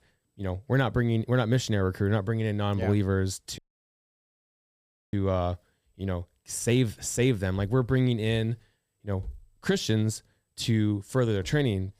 you know we're not bringing we're not missionary recruiter. we're not bringing in non-believers yeah. to uh you know save save them like we're bringing in you know christians to further their training